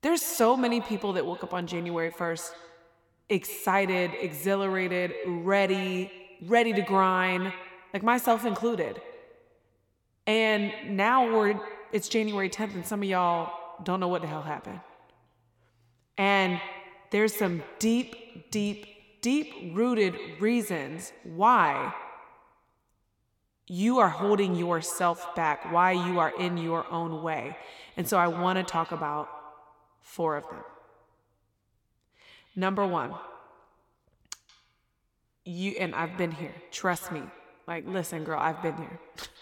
There's so many people that woke up on January 1st excited, exhilarated, ready, ready to grind, like myself included. And now we're, it's January 10th, and some of y'all don't know what the hell happened. And there's some deep, Deep, deep rooted reasons why you are holding yourself back, why you are in your own way. And so I want to talk about four of them. Number one, you, and I've been here, trust me. Like, listen, girl, I've been here.